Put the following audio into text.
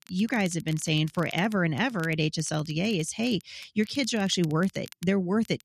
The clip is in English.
you guys have been saying forever and ever at HSLDA is, hey, your kids are actually worth it. They're worth it.